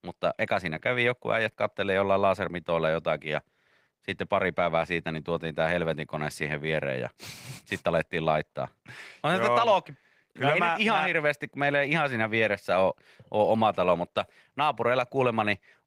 mutta eka siinä kävi joku äijät kattelee jollain lasermitoilla jotakin ja sitten pari päivää siitä niin tuotiin tämä helvetin kone siihen viereen ja sitten alettiin laittaa. On no, se talokin. Kyllä ei mä, nyt ihan hirveesti mä... hirveästi, meillä ihan siinä vieressä ole, ole, oma talo, mutta naapureilla kuulemani